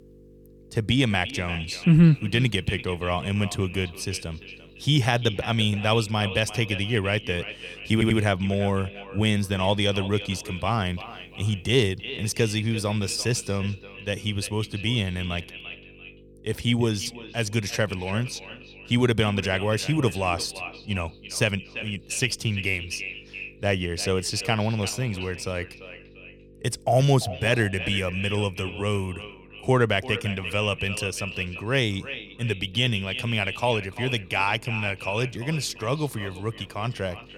to be a Mac Jones mm-hmm. who didn't get picked overall and went to a good system. He had the, I mean, that was my best take of the year, right? That he would have more wins than all the other rookies combined. And he did. And it's because he was on the system that he was supposed to be in. And like, if he was as good as Trevor Lawrence, he would have been on the Jaguars. He would have lost, you know, seven, 16 games that year. So it's just kind of one of those things where it's like, it's almost better to be a middle of the road quarterback that can develop into something great. In the beginning, like coming out of college, if you're the guy coming out of college, you're going to struggle for your rookie contract.